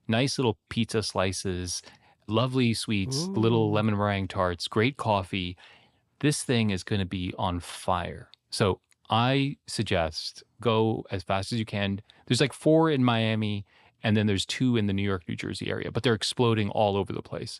nice little pizza slices, lovely sweets, Ooh. little lemon meringue tarts, great coffee. This thing is going to be on fire. So, I suggest go as fast as you can. There's like 4 in Miami and then there's 2 in the New York New Jersey area, but they're exploding all over the place.